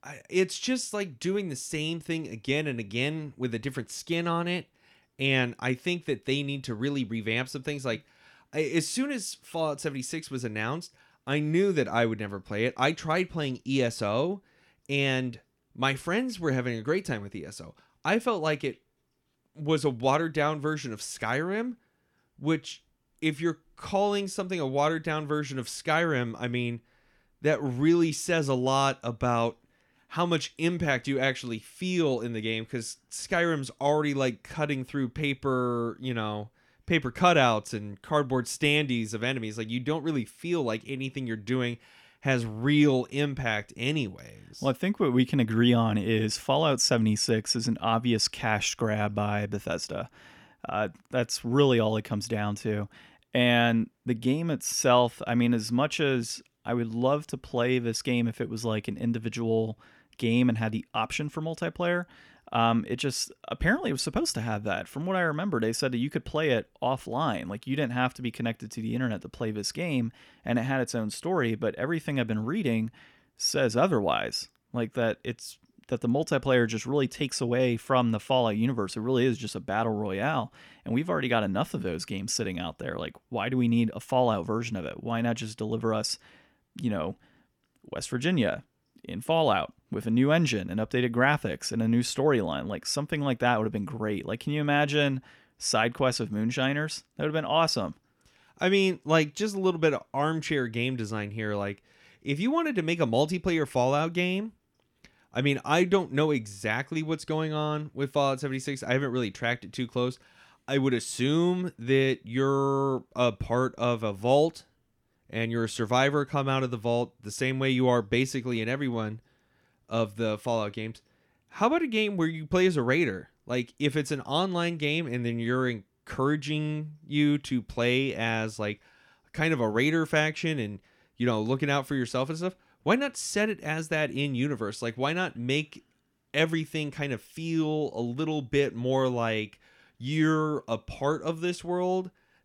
It's just like doing the same thing again and again with a different skin on it. And I think that they need to really revamp some things. Like, as soon as Fallout 76 was announced, I knew that I would never play it. I tried playing ESO, and my friends were having a great time with ESO. I felt like it was a watered down version of Skyrim, which, if you're calling something a watered down version of Skyrim, I mean, that really says a lot about how much impact you actually feel in the game because skyrim's already like cutting through paper you know paper cutouts and cardboard standees of enemies like you don't really feel like anything you're doing has real impact anyways well i think what we can agree on is fallout 76 is an obvious cash grab by bethesda uh, that's really all it comes down to and the game itself i mean as much as i would love to play this game if it was like an individual Game and had the option for multiplayer. Um, it just apparently it was supposed to have that. From what I remember, they said that you could play it offline. Like you didn't have to be connected to the internet to play this game and it had its own story. But everything I've been reading says otherwise. Like that it's that the multiplayer just really takes away from the Fallout universe. It really is just a battle royale. And we've already got enough of those games sitting out there. Like, why do we need a Fallout version of it? Why not just deliver us, you know, West Virginia? in fallout with a new engine and updated graphics and a new storyline like something like that would have been great like can you imagine side quests with moonshiners that would have been awesome i mean like just a little bit of armchair game design here like if you wanted to make a multiplayer fallout game i mean i don't know exactly what's going on with fallout 76 i haven't really tracked it too close i would assume that you're a part of a vault and you're a survivor, come out of the vault the same way you are basically in every one of the Fallout games. How about a game where you play as a raider? Like, if it's an online game and then you're encouraging you to play as, like, kind of a raider faction and, you know, looking out for yourself and stuff, why not set it as that in universe? Like, why not make everything kind of feel a little bit more like you're a part of this world?